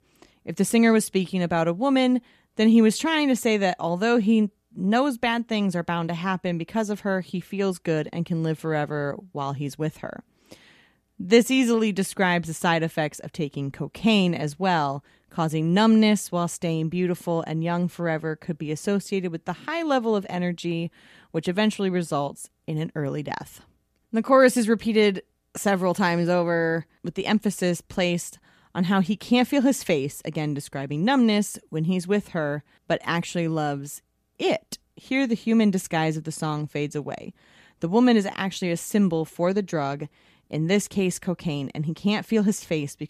If the singer was speaking about a woman, then he was trying to say that although he knows bad things are bound to happen because of her, he feels good and can live forever while he's with her. This easily describes the side effects of taking cocaine as well. Causing numbness while staying beautiful and young forever could be associated with the high level of energy, which eventually results in an early death. The chorus is repeated several times over with the emphasis placed. On how he can't feel his face, again describing numbness when he's with her, but actually loves it. Here, the human disguise of the song fades away. The woman is actually a symbol for the drug, in this case cocaine, and he can't feel his face